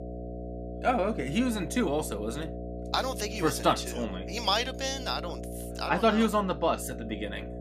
Oh, okay. He was in two also, wasn't he? I don't think he For was in two. Only. He might have been. I don't. Th- I, don't I thought know. he was on the bus at the beginning.